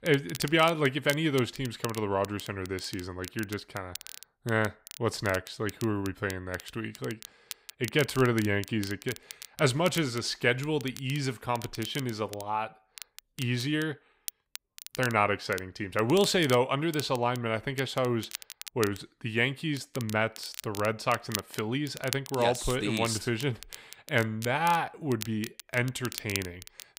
to be honest, like if any of those teams come to the Rogers Center this season, like you're just kind of. Eh, what's next? Like, who are we playing next week? Like, it gets rid of the Yankees. It, get, as much as the schedule, the ease of competition is a lot easier. They're not exciting teams. I will say though, under this alignment, I think I saw it was what, it was the Yankees, the Mets, the Red Sox, and the Phillies. I think we're yes, all put in East. one division, and that would be entertaining.